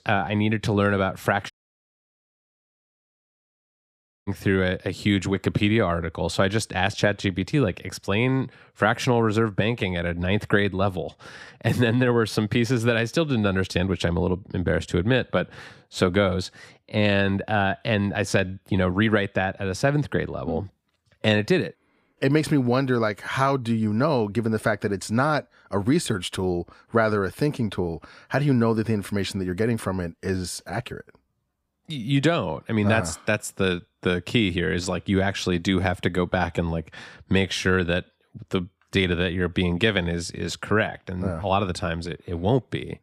uh, I needed to learn about fractional waiting through a, a huge Wikipedia article, so I just asked chat ChatGPT, like, explain fractional reserve banking at a ninth grade level. And then there were some pieces that I still didn't understand, which I'm a little embarrassed to admit, but so goes. And uh, and I said, you know, rewrite that at a seventh grade level, mm-hmm. and it did it. It makes me wonder, like, how do you know, given the fact that it's not a research tool, rather a thinking tool, how do you know that the information that you're getting from it is accurate? You don't. I mean, uh. that's that's the the key here is like you actually do have to go back and like make sure that the data that you're being given is is correct. And uh. a lot of the times it, it won't be.